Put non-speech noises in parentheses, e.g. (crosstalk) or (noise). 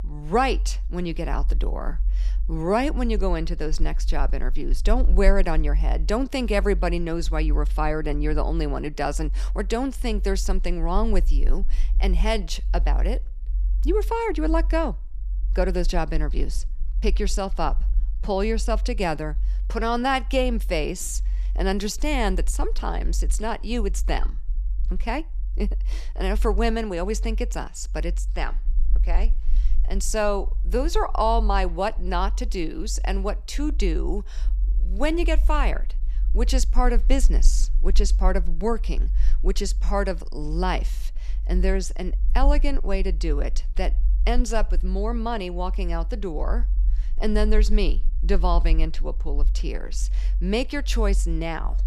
Right when you get out the door, right when you go into those next job interviews, don't wear it on your head. Don't think everybody knows why you were fired and you're the only one who doesn't. Or don't think there's something wrong with you and hedge about it. You were fired, you were let go. Go to those job interviews. Pick yourself up. Pull yourself together. Put on that game face and understand that sometimes it's not you, it's them. Okay? And (laughs) for women, we always think it's us, but it's them. Okay? And so, those are all my what not to do's and what to do when you get fired, which is part of business, which is part of working, which is part of life. And there's an elegant way to do it that ends up with more money walking out the door. And then there's me devolving into a pool of tears. Make your choice now.